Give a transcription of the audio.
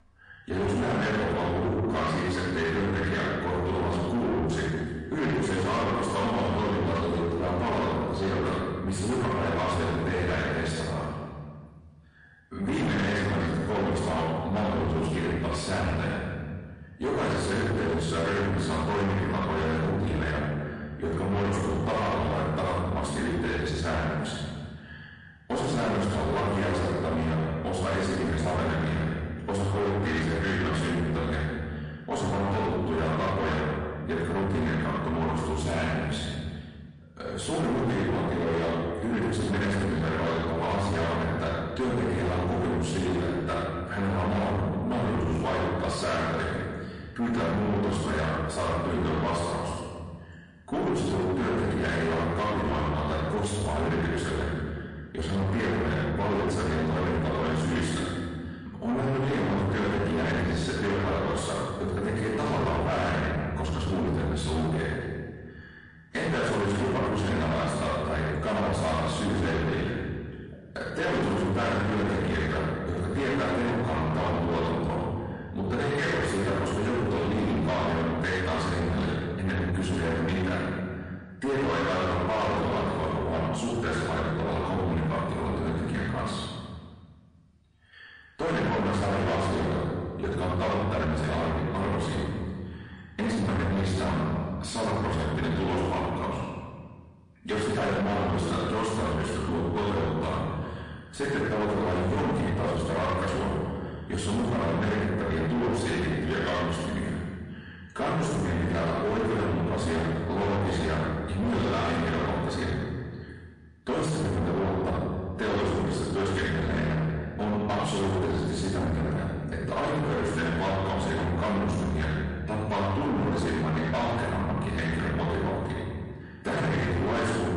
Ja jos nämä neuvot valuu hukkaan siksi, ettei työntekijä koe tulevansa kuulluksi, yritys ei saa arvokasta omaan toimintaansa liittyvää palautetta sieltä, missä joka päivä asioita tehdään ja testataan viimeinen ensimmäisestä kolmesta on mahdollisuus kirjoittaa sääntöjä. Jokaisessa yhteisössä ja ryhmässä on toimintatapoja ja rutiineja, jotka muodostuu tahallaan tai tahattomasti yhteiseksi säännöksi. Osa säännöstä on lakiasettamia, osa esimiehen sanelemia, osa kollektiivisen ryhmän synnyttämiä, osa vain totuttuja tapoja, jotka rutiinien kautta muodostuu säännöksi. Suuri motivaatio ja yrityksen menestymiseen vaikuttava asia on, että työntekijällä on kokemus siitä, että hänellä on mahdollisuus vaikuttaa sääntöihin, pyytää muutosta ja saada pyyntöön vastaus. Kuulluksi tullut työntekijä ei ala kapinoimaan tai kostamaan yritykselle, jos hän on tietoinen vallitsevien toimintatapojen syistä. On nähnyt liian monta työntekijää entisissä työpaikoissa, jotka tekee tahallaan väärin, koska suunnitelmissa lukee. Entä jos olisi lupa kyseenalaistaa tai kanava saada syy selville? Teollisuus on täynnä työntekijöitä, jotka tietää tehokkaamman tavan tuotantoa, mutta ne ei kerro sitä, koska joku toi liinin kaavion tehtaan seinälle ennen kuin kysyi heiltä mitään. Tietoa ei kaivata palautelaatikoilla, vaan suhteessa vaikuttavalla kommunikaatiolla työntekijän kanssa. Toinen kolmen sarjo asioita, jotka on tavoittelemisen arvi- arvosia. Ensimmäinen niistä on sataprosenttinen tulospalkkaus. Jos sitä ei ole mahdollista jostain syystä tuo toteuttaa, sitten tavoitellaan jonkin tasosta ratkaisua, jossa mukana on merkittäviä tuloksiin liittyviä kannustimia. Kannustimien pitää olla oikeudenmukaisia, loogisia ja mielellään henkilökohtaisia. Toistakymmentä vuotta teollisuudessa työskennelleenä on absoluuttisesti sitä mieltä, että aikaperusteinen palkkaus ilman kannustimia tappaa tunnollisimman ja ahkerammankin henkilön motivaation. Tähän ei liity